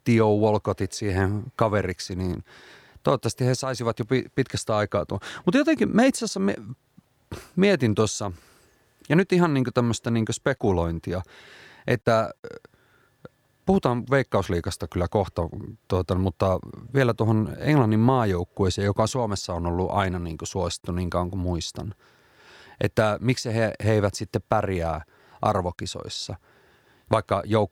Tio Walkotit siihen kaveriksi, niin toivottavasti he saisivat jo pitkästä aikaa tuon. Mutta jotenkin me itse asiassa me, mietin tuossa, ja nyt ihan niinku tämmöistä niinku spekulointia, että Puhutaan veikkausliikasta kyllä kohta, toitan, mutta vielä tuohon Englannin maajoukkueeseen, joka Suomessa on ollut aina niin kuin suosittu niin kauan kuin muistan. Että miksi he, he eivät sitten pärjää arvokisoissa? Vaikka